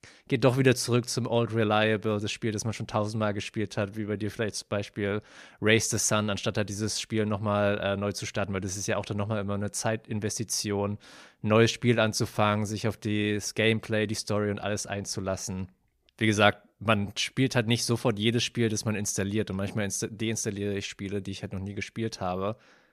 geht doch wieder zurück zum Old Reliable, das Spiel, das man schon tausendmal gespielt hat, wie bei dir vielleicht zum Beispiel Race the Sun, anstatt halt dieses Spiel nochmal äh, neu zu starten, weil das ist ja auch dann nochmal immer eine Zeitinvestition. Ein neues Spiel anzufangen, sich auf das Gameplay, die Story und alles einzulassen. Wie gesagt, man spielt halt nicht sofort jedes Spiel, das man installiert. Und manchmal insta- deinstalliere ich Spiele, die ich halt noch nie gespielt habe.